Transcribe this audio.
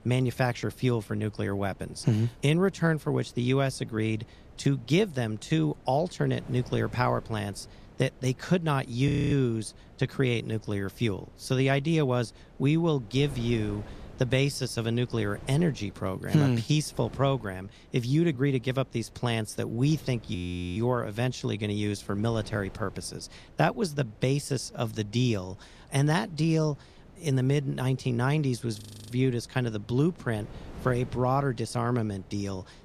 Manufacture fuel for nuclear weapons, Mm -hmm. in return for which the U.S. agreed to give them two alternate nuclear power plants that they could not use to create nuclear fuel. So the idea was we will give you the basis of a nuclear energy program, Mm -hmm. a peaceful program, if you'd agree to give up these plants that we think you're eventually going to use for military purposes. That was the basis of the deal. And that deal in the mid 1990s was viewed as kind of the blueprint for a broader disarmament deal